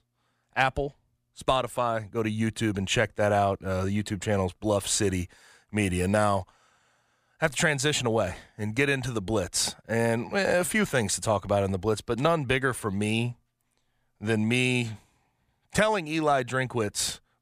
Apple, Spotify. Go to YouTube and check that out. Uh, the YouTube channel is Bluff City Media. Now, I have to transition away and get into the blitz and a few things to talk about in the blitz, but none bigger for me than me telling Eli Drinkwitz